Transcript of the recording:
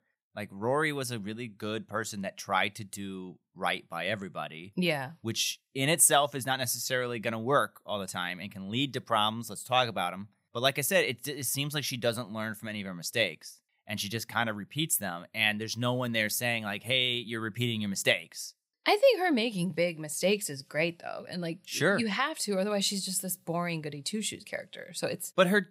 Like Rory was a really good person that tried to do right by everybody. Yeah, which in itself is not necessarily going to work all the time and can lead to problems. Let's talk about them. But like I said, it it seems like she doesn't learn from any of her mistakes and she just kind of repeats them. And there's no one there saying like, "Hey, you're repeating your mistakes." I think her making big mistakes is great though. And like, sure. You have to, otherwise, she's just this boring goody two shoes character. So it's. But her